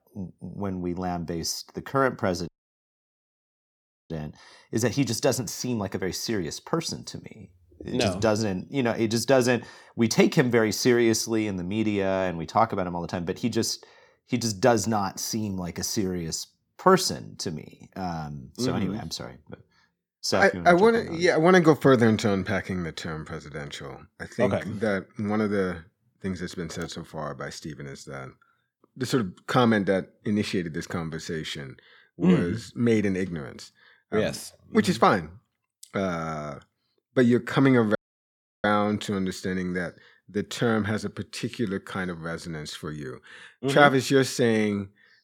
when we lambaste the current president is that he just doesn't seem like a very serious person to me it no. just doesn't you know it just doesn't we take him very seriously in the media and we talk about him all the time but he just he just does not seem like a serious person to me um so mm-hmm. anyway i'm sorry so i you want to I wanna, yeah i want to go further into unpacking the term presidential i think okay. that one of the things that's been said so far by stephen is that the sort of comment that initiated this conversation was mm. made in ignorance. Um, yes, mm. which is fine. Uh, but you're coming around to understanding that the term has a particular kind of resonance for you, mm-hmm. Travis. You're saying